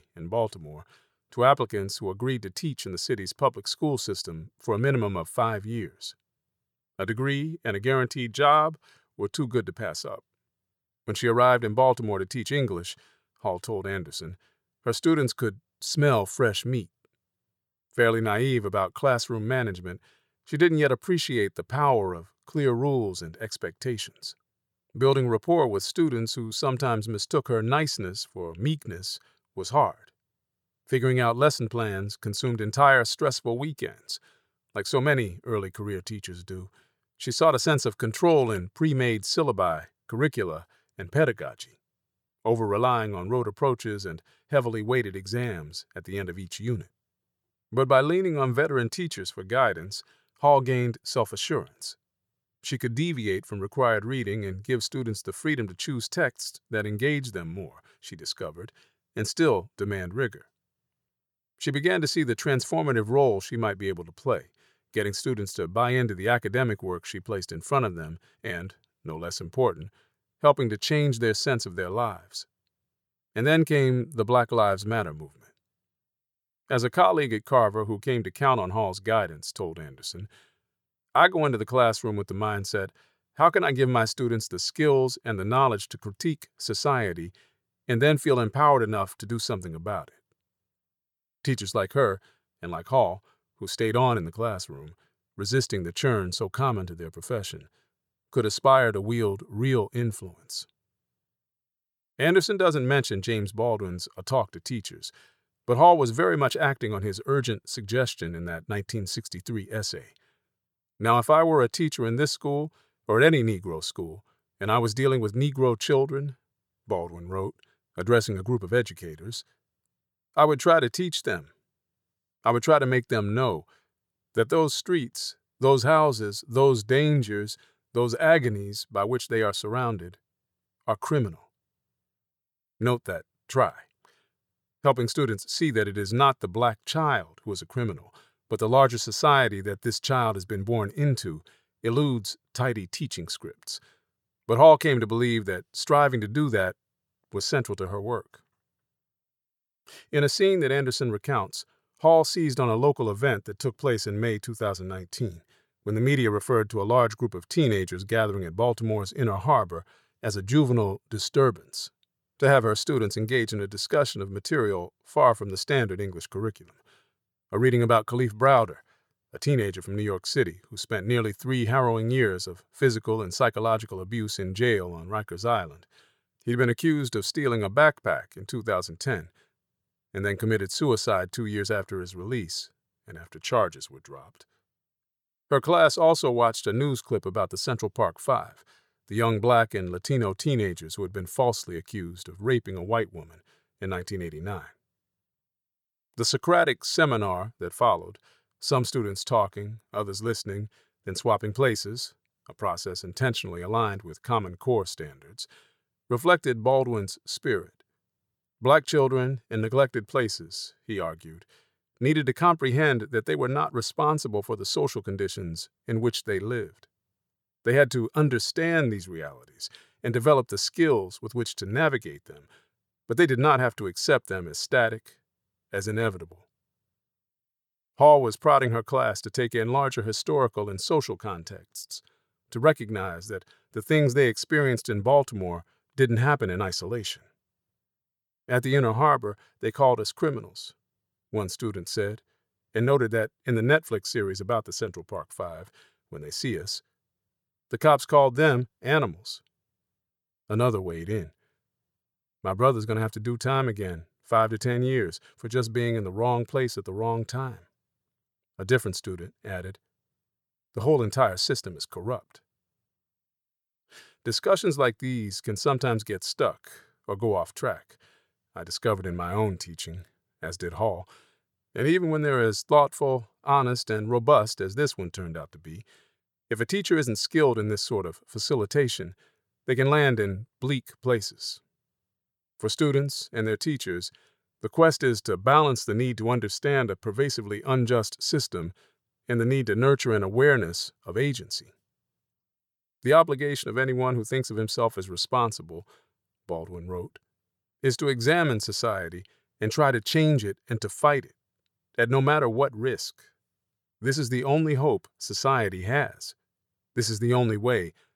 in Baltimore to applicants who agreed to teach in the city's public school system for a minimum of five years. A degree and a guaranteed job were too good to pass up. When she arrived in Baltimore to teach English, Hall told Anderson, her students could smell fresh meat. Fairly naive about classroom management, she didn't yet appreciate the power of clear rules and expectations. Building rapport with students who sometimes mistook her niceness for meekness was hard. Figuring out lesson plans consumed entire stressful weekends. Like so many early career teachers do, she sought a sense of control in pre made syllabi, curricula, and pedagogy, over relying on road approaches and heavily weighted exams at the end of each unit. But by leaning on veteran teachers for guidance, Hall gained self assurance. She could deviate from required reading and give students the freedom to choose texts that engage them more, she discovered, and still demand rigor. She began to see the transformative role she might be able to play, getting students to buy into the academic work she placed in front of them and, no less important, helping to change their sense of their lives. And then came the Black Lives Matter movement. As a colleague at Carver who came to count on Hall's guidance told Anderson, I go into the classroom with the mindset how can I give my students the skills and the knowledge to critique society and then feel empowered enough to do something about it? Teachers like her and like Hall, who stayed on in the classroom, resisting the churn so common to their profession, could aspire to wield real influence. Anderson doesn't mention James Baldwin's A Talk to Teachers. But Hall was very much acting on his urgent suggestion in that 1963 essay. Now, if I were a teacher in this school or at any Negro school, and I was dealing with Negro children, Baldwin wrote, addressing a group of educators, I would try to teach them, I would try to make them know that those streets, those houses, those dangers, those agonies by which they are surrounded are criminal. Note that try. Helping students see that it is not the black child who is a criminal, but the larger society that this child has been born into, eludes tidy teaching scripts. But Hall came to believe that striving to do that was central to her work. In a scene that Anderson recounts, Hall seized on a local event that took place in May 2019, when the media referred to a large group of teenagers gathering at Baltimore's Inner Harbor as a juvenile disturbance. To have her students engage in a discussion of material far from the standard English curriculum. A reading about Khalif Browder, a teenager from New York City who spent nearly three harrowing years of physical and psychological abuse in jail on Rikers Island. He'd been accused of stealing a backpack in 2010 and then committed suicide two years after his release and after charges were dropped. Her class also watched a news clip about the Central Park Five. The young black and Latino teenagers who had been falsely accused of raping a white woman in 1989. The Socratic seminar that followed, some students talking, others listening, then swapping places, a process intentionally aligned with Common Core standards, reflected Baldwin's spirit. Black children in neglected places, he argued, needed to comprehend that they were not responsible for the social conditions in which they lived. They had to understand these realities and develop the skills with which to navigate them, but they did not have to accept them as static, as inevitable. Hall was prodding her class to take in larger historical and social contexts, to recognize that the things they experienced in Baltimore didn't happen in isolation. At the Inner Harbor, they called us criminals, one student said, and noted that in the Netflix series about the Central Park Five, when they see us, the cops called them animals. Another weighed in. My brother's going to have to do time again, five to ten years, for just being in the wrong place at the wrong time. A different student added. The whole entire system is corrupt. Discussions like these can sometimes get stuck or go off track, I discovered in my own teaching, as did Hall. And even when they're as thoughtful, honest, and robust as this one turned out to be, if a teacher isn't skilled in this sort of facilitation, they can land in bleak places. For students and their teachers, the quest is to balance the need to understand a pervasively unjust system and the need to nurture an awareness of agency. The obligation of anyone who thinks of himself as responsible, Baldwin wrote, is to examine society and try to change it and to fight it, at no matter what risk. This is the only hope society has. This is the only way